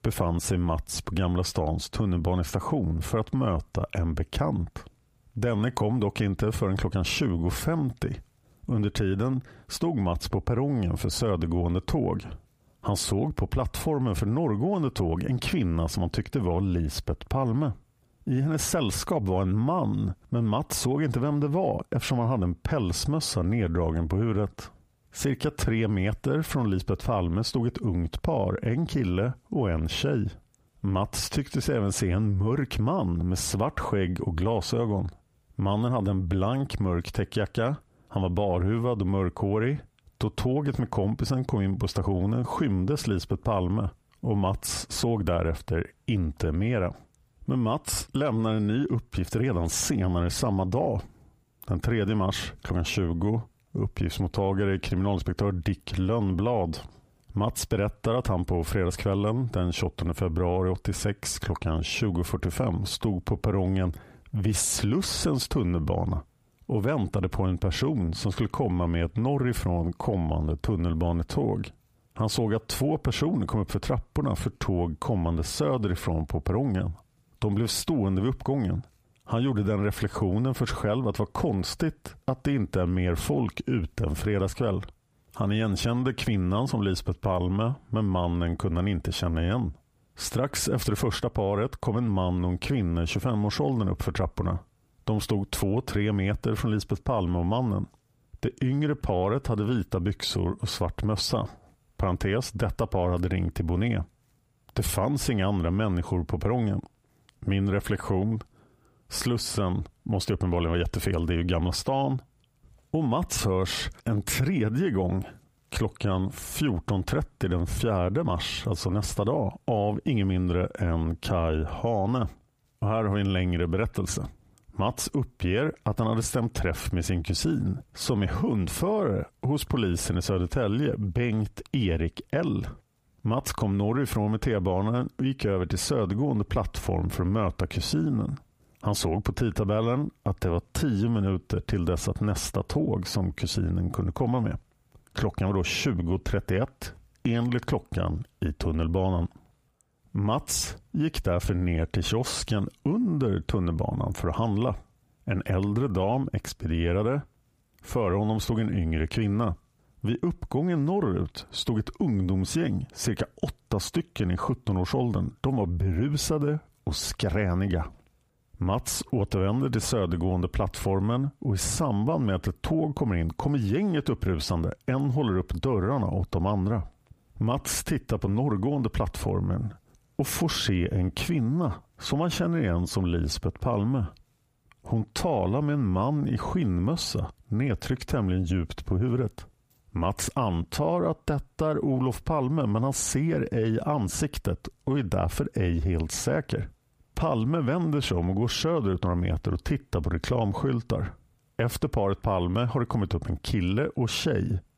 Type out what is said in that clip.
befann sig Mats på Gamla Stans tunnelbanestation för att möta en bekant. Denne kom dock inte förrän klockan 20.50. Under tiden stod Mats på perrongen för södergående tåg. Han såg på plattformen för norrgående tåg en kvinna som han tyckte var Lisbeth Palme. I hennes sällskap var en man, men Mats såg inte vem det var eftersom han hade en pälsmössa neddragen på huvudet. Cirka tre meter från Lisbet Palme stod ett ungt par, en kille och en tjej. Mats tyckte sig även se en mörk man med svart skägg och glasögon. Mannen hade en blank mörk täckjacka. Han var barhuvad och mörkhårig. Då tåget med kompisen kom in på stationen skymdes Lisbet Palme och Mats såg därefter inte mera. Men Mats lämnade en ny uppgift redan senare samma dag. Den 3 mars klockan 20. Uppgiftsmottagare är kriminalinspektör Dick Lönnblad. Mats berättar att han på fredagskvällen den 28 februari 86 klockan 20.45 stod på perrongen vid Slussens tunnelbana och väntade på en person som skulle komma med ett norrifrån kommande tunnelbanetåg. Han såg att två personer kom upp för trapporna för tåg kommande söderifrån på perrongen. De blev stående vid uppgången. Han gjorde den reflektionen för sig själv att det var konstigt att det inte är mer folk utan fredagskväll. Han igenkände kvinnan som Lisbeth Palme men mannen kunde han inte känna igen. Strax efter det första paret kom en man och en kvinna 25-årsåldern upp för trapporna. De stod två, tre meter från Lisbeth Palme och mannen. Det yngre paret hade vita byxor och svart mössa. Detta par hade ringt till Boné. Det fanns inga andra människor på perrongen. Min reflektion Slussen måste uppenbarligen vara jättefel, det är ju Gamla stan. Och Mats hörs en tredje gång klockan 14.30 den 4 mars, alltså nästa dag, av ingen mindre än Kai Hane. Och här har vi en längre berättelse. Mats uppger att han hade stämt träff med sin kusin som är hundförare hos polisen i Södertälje, Bengt Erik L. Mats kom norrifrån med T-banan och gick över till södgående plattform för att möta kusinen. Man såg på tidtabellen att det var tio minuter till dess att nästa tåg som kusinen kunde komma med. Klockan var då 20.31 enligt klockan i tunnelbanan. Mats gick därför ner till kiosken under tunnelbanan för att handla. En äldre dam expedierade. Före honom stod en yngre kvinna. Vid uppgången norrut stod ett ungdomsgäng, cirka åtta stycken i 17-årsåldern. De var brusade och skräniga. Mats återvänder till södergående plattformen och i samband med att ett tåg kommer in kommer gänget upprusande, en håller upp dörrarna åt de andra. Mats tittar på norrgående plattformen och får se en kvinna som man känner igen som Lisbeth Palme. Hon talar med en man i skinnmössa nedtryckt tämligen djupt på huvudet. Mats antar att detta är Olof Palme men han ser ej ansiktet och är därför ej helt säker. Palme vänder sig om och går söderut några meter och tittar på reklamskyltar. Efter paret Palme har det kommit upp en kille och tjej.